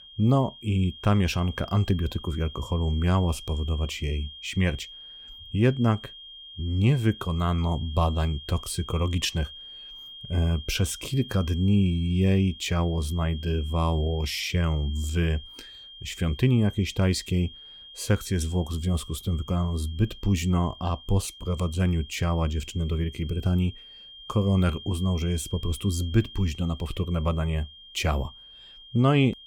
No i ta mieszanka antybiotyków i alkoholu miała spowodować jej śmierć. Jednak nie wykonano badań toksykologicznych. Przez kilka dni jej ciało znajdowało się w świątyni jakiejś tajskiej. Sekcje zwłok w związku z tym wykonano zbyt późno, a po sprowadzeniu ciała dziewczyny do Wielkiej Brytanii koroner uznał, że jest po prostu zbyt późno na powtórne badanie ciała. No i